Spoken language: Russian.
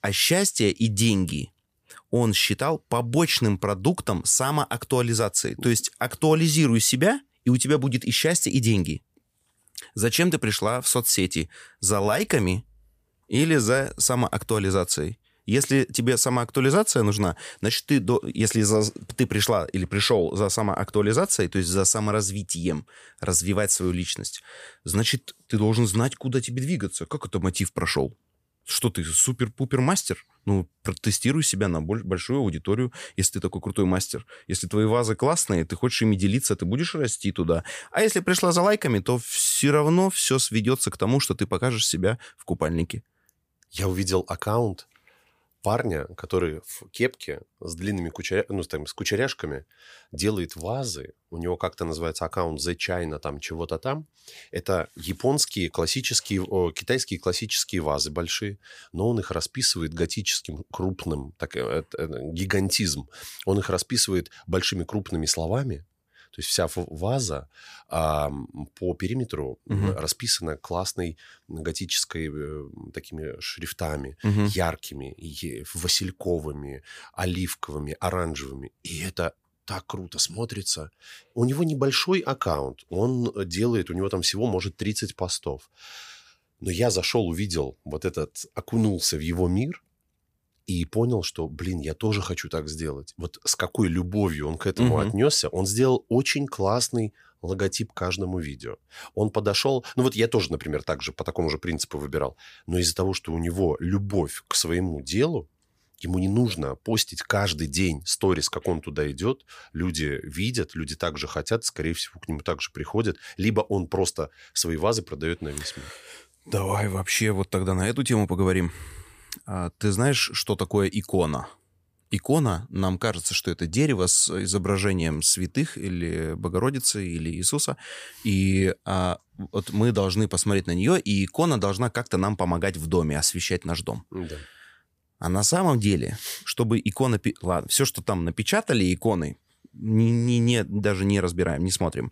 А счастье и деньги он считал побочным продуктом самоактуализации. То есть актуализируй себя, и у тебя будет и счастье, и деньги. Зачем ты пришла в соцсети? За лайками или за самоактуализацией? Если тебе самоактуализация нужна, значит ты Если за, ты пришла или пришел за самоактуализацией, то есть за саморазвитием, развивать свою личность, значит ты должен знать, куда тебе двигаться. Как это мотив прошел? Что ты супер-пупер-мастер? Ну, протестируй себя на большую аудиторию, если ты такой крутой мастер. Если твои вазы классные, ты хочешь ими делиться, ты будешь расти туда. А если пришла за лайками, то все равно все сведется к тому, что ты покажешь себя в купальнике. Я увидел аккаунт. Парня, который в кепке с длинными кучеря... ну, там, с кучеряшками делает вазы. У него как-то называется аккаунт The China, там чего-то там. Это японские классические, о, китайские классические вазы большие. Но он их расписывает готическим, крупным, так, это, это, гигантизм. Он их расписывает большими крупными словами. То есть вся ваза а, по периметру угу. расписана классной готической такими шрифтами, угу. яркими, васильковыми, оливковыми, оранжевыми. И это так круто смотрится. У него небольшой аккаунт, он делает, у него там всего может 30 постов. Но я зашел увидел вот этот окунулся в его мир. И понял, что, блин, я тоже хочу так сделать. Вот с какой любовью он к этому uh-huh. отнесся. Он сделал очень классный логотип каждому видео. Он подошел. Ну вот я тоже, например, также по такому же принципу выбирал. Но из-за того, что у него любовь к своему делу, ему не нужно постить каждый день сторис, как он туда идет. Люди видят, люди также хотят, скорее всего, к нему также приходят. Либо он просто свои вазы продает на весь мир. Давай вообще вот тогда на эту тему поговорим. Ты знаешь, что такое икона? Икона. Нам кажется, что это дерево с изображением святых или Богородицы, или Иисуса, и а, вот мы должны посмотреть на нее, и икона должна как-то нам помогать в доме, освещать наш дом. Да. А на самом деле, чтобы икона. Ладно, все, что там напечатали, иконы, не, не, не даже не разбираем, не смотрим.